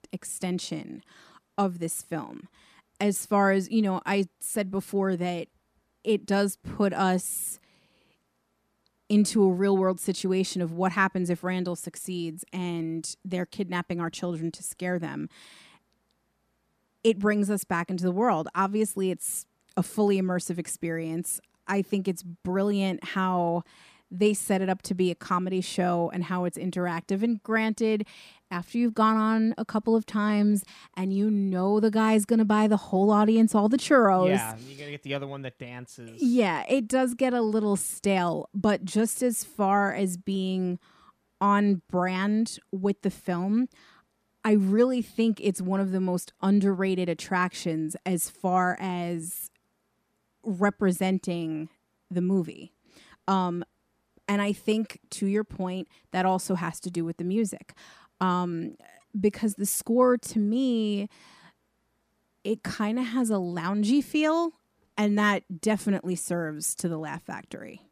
extension of this film. As far as, you know, I said before that. It does put us into a real world situation of what happens if Randall succeeds and they're kidnapping our children to scare them. It brings us back into the world. Obviously, it's a fully immersive experience. I think it's brilliant how they set it up to be a comedy show and how it's interactive and granted after you've gone on a couple of times and you know, the guy's going to buy the whole audience, all the churros. Yeah. You're going to get the other one that dances. Yeah. It does get a little stale, but just as far as being on brand with the film, I really think it's one of the most underrated attractions as far as representing the movie. Um, and I think to your point, that also has to do with the music, um, because the score to me, it kind of has a loungy feel, and that definitely serves to the Laugh Factory.